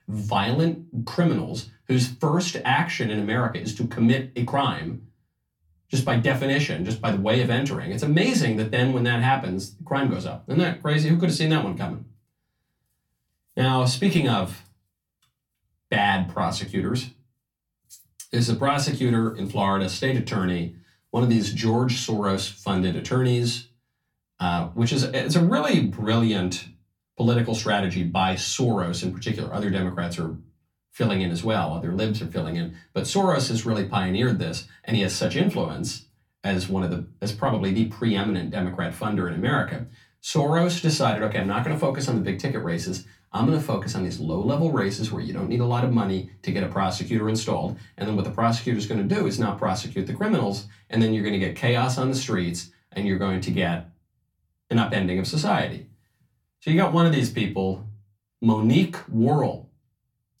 violent criminals whose first action in America is to commit a crime. Just by definition, just by the way of entering, it's amazing that then when that happens, the crime goes up. Isn't that crazy? Who could have seen that one coming? Now, speaking of bad prosecutors, is a prosecutor in Florida, a state attorney, one of these George Soros-funded attorneys, uh, which is it's a really brilliant political strategy by Soros in particular. Other Democrats are. Filling in as well. Other libs are filling in. But Soros has really pioneered this, and he has such influence as one of the, as probably the preeminent Democrat funder in America. Soros decided, okay, I'm not going to focus on the big ticket races. I'm going to focus on these low level races where you don't need a lot of money to get a prosecutor installed. And then what the prosecutor is going to do is not prosecute the criminals, and then you're going to get chaos on the streets, and you're going to get an upending of society. So you got one of these people, Monique Worrell.